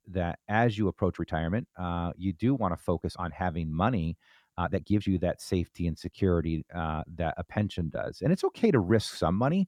that as you approach retirement, uh, you do want to focus on having money uh, that gives you that safety and security uh, that a pension does. And it's okay to risk some money,